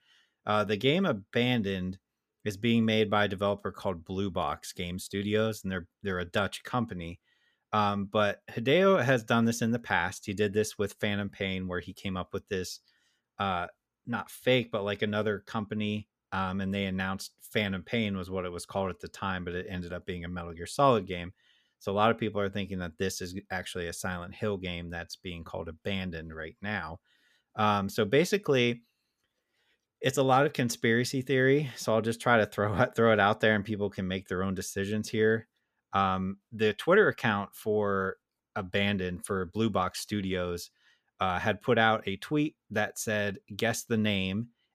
Uh, the game Abandoned is being made by a developer called Blue Box Game Studios, and they're, they're a Dutch company. Um, but Hideo has done this in the past. He did this with Phantom Pain, where he came up with this—not uh, fake, but like another company—and um, they announced Phantom Pain was what it was called at the time. But it ended up being a Metal Gear Solid game. So a lot of people are thinking that this is actually a Silent Hill game that's being called abandoned right now. Um, so basically, it's a lot of conspiracy theory. So I'll just try to throw it, throw it out there, and people can make their own decisions here. Um, the Twitter account for abandoned for blue box studios, uh, had put out a tweet that said, guess the name.